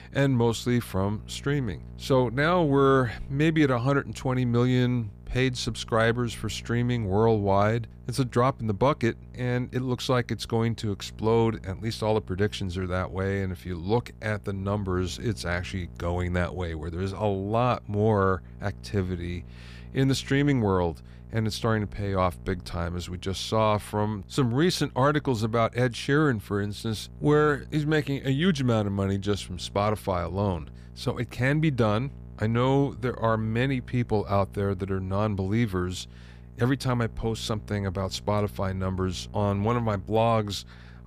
and mostly from streaming. So now we're maybe at 120 million paid subscribers for streaming worldwide. It's a drop in the bucket and it looks like it's going to explode. At least all the predictions are that way and if you look at the numbers it's actually going that way where there is a lot more activity in the streaming world, and it's starting to pay off big time, as we just saw from some recent articles about Ed Sheeran, for instance, where he's making a huge amount of money just from Spotify alone. So it can be done. I know there are many people out there that are non believers. Every time I post something about Spotify numbers on one of my blogs,